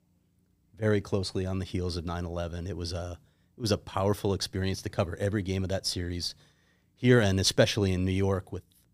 very closely on the heels of 9-11. It was a it was a powerful experience to cover every game of that series here and especially in New York with